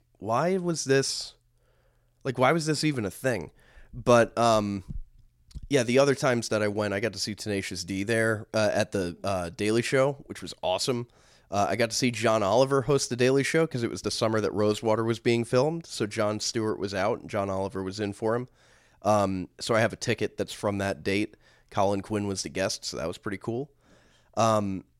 why was this, like, why was this even a thing? But um, yeah, the other times that I went, I got to see Tenacious D there uh, at the uh, Daily Show, which was awesome. Uh, I got to see John Oliver host the Daily Show because it was the summer that Rosewater was being filmed, so John Stewart was out and John Oliver was in for him. Um, so I have a ticket that's from that date. Colin Quinn was the guest, so that was pretty cool. Um,